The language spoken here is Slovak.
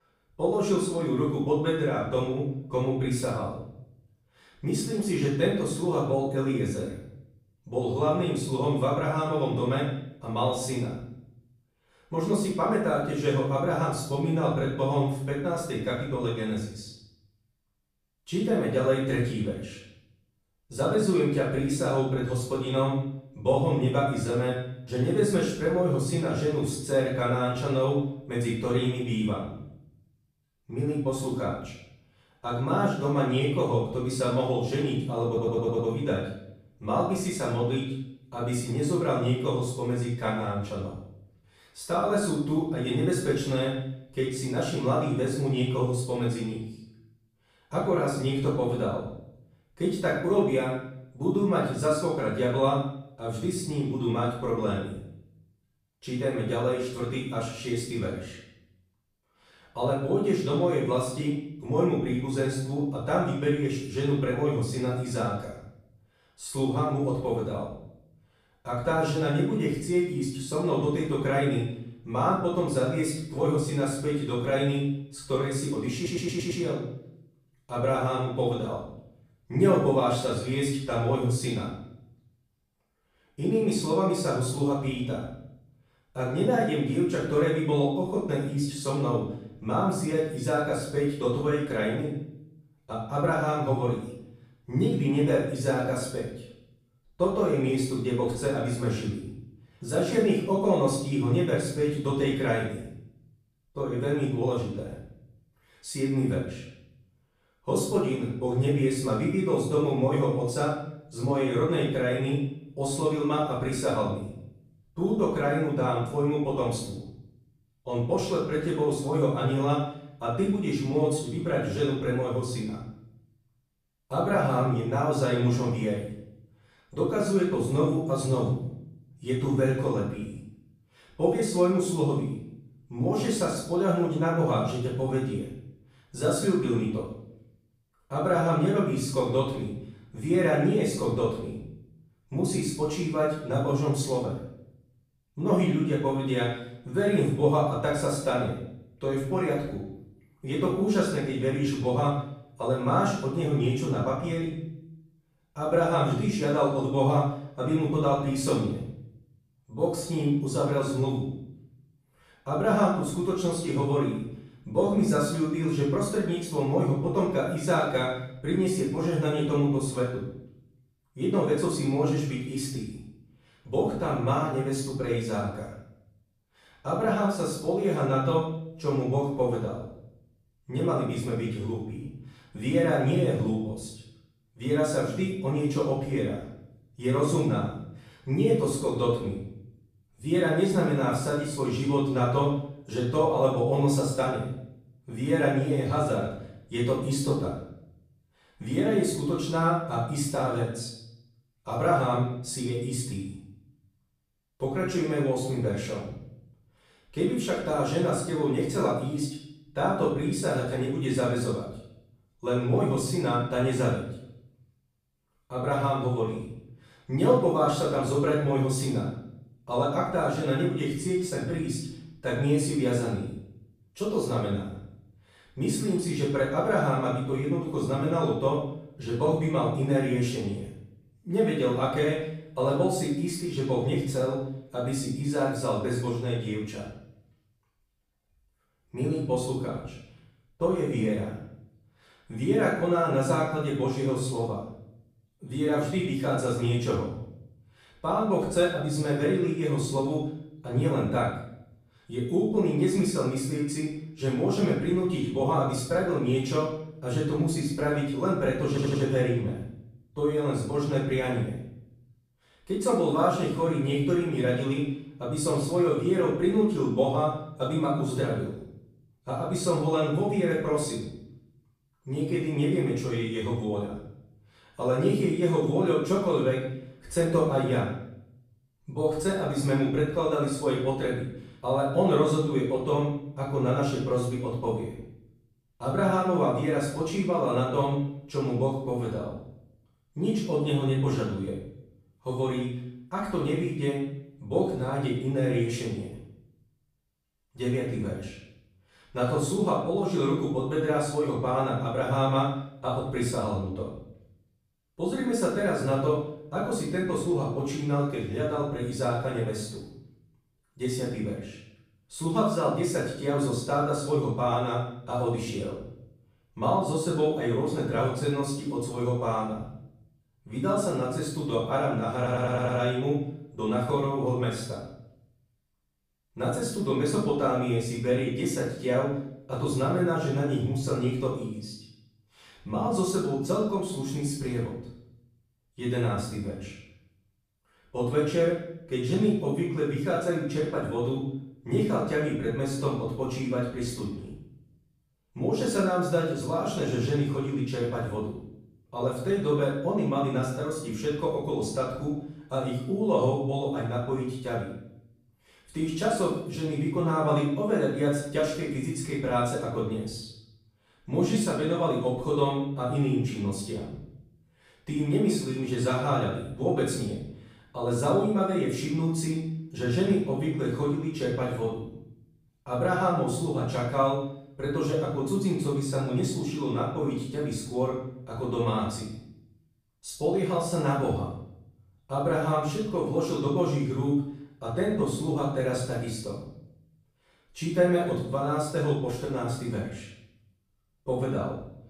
položil svoju ruku pod bedrá tomu, komu prísahal. Myslím si, že tento sluha bol Eliezer. Bol hlavným sluhom v Abrahámovom dome a mal syna. Možno si pamätáte, že ho Abraham spomínal pred Bohom v 15. kapitole Genesis. Čítame ďalej tretí verš. Zavezujem ťa prísahou pred hospodinom, Bohom neba i zeme, že nevezmeš pre môjho syna ženu z cér kanánčanov, medzi ktorými bývam. Milý poslucháč, ak máš doma niekoho, kto by sa mohol ženiť alebo vydať, mal by si sa modliť, aby si nezobral niekoho spomedzi kanánčanov. Stále sú tu a je nebezpečné, keď si naši mladí vezmu niekoho spomedzi nich. Ako raz niekto povedal, keď tak urobia, budú mať za svokra diabla a vždy s ním budú mať problémy. Čítajme ďalej 4. až 6. verš. Ale pôjdeš do mojej vlasti, k môjmu príbuzenstvu, a tam vyberieš ženu pre môjho syna Izáka. Sluha mu odpovedal: Ak tá žena nebude chcieť ísť so mnou do tejto krajiny, mám potom zaviesť tvojho syna späť do krajiny, z ktorej si odišiel? Abrahám mu povedal: Neopováž sa zviesť tam môjho syna. Inými slovami, sa ho sluha pýta: Ak nenájdem dievča, ktoré by bolo ochotné ísť so mnou, mám vziať Izáka späť do tvojej krajiny? A Abraham hovorí, nikdy neber Izáka späť. Toto je miesto, kde Boh chce, aby sme žili. Za žiadnych okolností ho neber späť do tej krajiny. To je veľmi dôležité. 7. verš Hospodin, Boh nebies, ma vyviedol z domu môjho oca, z mojej rodnej krajiny, oslovil ma a prisahal mi. Túto krajinu dám tvojmu potomstvu, on pošle pre tebou svojho aniela a ty budeš môcť vybrať ženu pre môjho syna. Abraham je naozaj mužom viery. Dokazuje to znovu a znovu. Je tu veľko lepý. Povie svojmu sluhovi, môže sa spoľahnúť na Boha, že ťa povedie. Zasľúbil mi to. Abraham nerobí skok do tmy. Viera nie je skok do tmy. Musí spočívať na Božom slove. Mnohí ľudia povedia, verím v Boha a tak sa stane. To je v poriadku. Je to úžasné, keď veríš v Boha, ale máš od Neho niečo na papieri? Abraham vždy žiadal od Boha, aby mu to dal písomne. Boh s ním uzavrel zmluvu. Abraham tu v skutočnosti hovorí, Boh mi zasľúbil, že prostredníctvo môjho potomka Izáka prinesie požehnanie tomuto svetu. Jednou vecou si môžeš byť istý, Boh tam má nevestu pre Izáka. Abraham sa spolieha na to, čo mu Boh povedal. Nemali by sme byť hlúpi. Viera nie je hlúposť. Viera sa vždy o niečo opiera. Je rozumná. Nie je to skok do tmy. Viera neznamená vsadiť svoj život na to, že to alebo ono sa stane. Viera nie je hazard, je to istota. Viera je skutočná a istá vec. Abraham si je istý. Pokračujme v 8. veršom. Keby však tá žena s tebou nechcela ísť, táto prísaha ťa nebude zavezovať. Len môjho syna ta nezaveď. Abraham hovorí, neopováž sa tam zobrať môjho syna, ale ak tá žena nebude chcieť sem prísť, tak nie si viazaný. Čo to znamená? Myslím si, že pre Abrahama by to jednoducho znamenalo to, že Boh by mal iné riešenie. Nevedel aké, ale bol si istý, že Boh nechcel, aby si Izák vzal bezbožné dievča. Milý poslucháč, to je viera. Viera koná na základe Božieho slova. Viera vždy vychádza z niečoho. Pán Boh chce, aby sme verili jeho slovu a nie len tak. Je úplný nezmysel myslieť si, že môžeme prinútiť Boha, aby spravil niečo, a že to musí spraviť len preto, že veríme. To je len zbožné prianie. Keď som bol vážne chorý, niektorí mi radili, aby som svojou vierou prinútil Boha, aby ma uzdravil. A aby som ho len vo viere prosil. Niekedy nevieme, čo je jeho vôľa. Ale nech je jeho vôľou čokoľvek, chcem to aj ja. Boh chce, aby sme mu predkladali svoje potreby, ale on rozhoduje o tom, ako na naše prozby odpovie. Abrahámova viera spočívala na tom, čo mu Boh povedal. Nič od neho nepožaduje, hovorí, ak to nevíde, Boh nájde iné riešenie. 9. verš Na to sluha položil ruku pod bedrá svojho pána Abraháma a odprisahal mu to. Pozrime sa teraz na to, ako si tento sluha počínal, keď hľadal pre Izáka nevestu. 10. verš Sluha vzal desať tiav zo stáda svojho pána a odišiel. Mal so sebou aj rôzne drahocennosti od svojho pána vydal sa na cestu do Aram Naharajmu, do Nachorovho mesta. Na cestu do Mezopotámie si berie 10 ťav a to znamená, že na nich musel niekto ísť. Mal zo sebou celkom slušný sprievod. 11. verš Podvečer, keď ženy obvykle vychádzajú čerpať vodu, nechal ťavy pred mestom odpočívať pri studni. Môže sa nám zdať zvláštne, že ženy chodili čerpať vodu, ale v tej dobe oni mali na starosti všetko okolo statku a ich úlohou bolo aj napojiť ťavy. V tých časoch ženy vykonávali oveľa viac ťažkej fyzickej práce ako dnes. Muži sa venovali obchodom a iným činnostiam. Tým nemyslím, že zaháľali, vôbec nie, ale zaujímavé je všimnúci, že ženy obvykle chodili čerpať vodu. Abrahámov sluha čakal, pretože ako cudzincovi sa mu neslúšilo napojiť ťavy skôr, ako domáci. Spoliehal sa na Boha. Abraham všetko vložil do Božích rúk a tento sluha teraz takisto. Čítajme od 12. po 14. verš. Povedal,